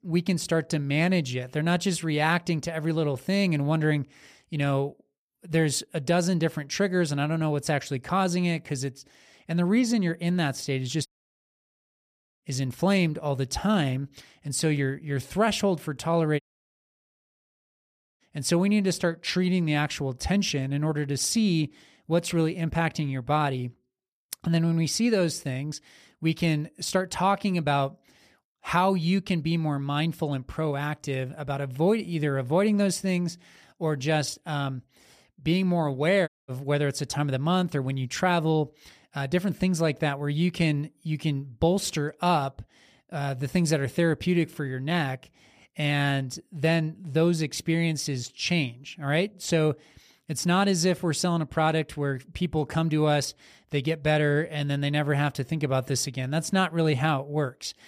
we can start to manage it. They're not just reacting to every little thing and wondering, you know, there's a dozen different triggers and I don't know what's actually causing it. Cause it's and the reason you're in that state is just is inflamed all the time. And so your your threshold for tolerating And so we need to start treating the actual tension in order to see what's really impacting your body. And then when we see those things, we can start talking about how you can be more mindful and proactive about avoid either avoiding those things, or just um, being more aware of whether it's a time of the month or when you travel, uh, different things like that, where you can you can bolster up uh, the things that are therapeutic for your neck, and then those experiences change. All right, so. It's not as if we're selling a product where people come to us, they get better, and then they never have to think about this again. That's not really how it works.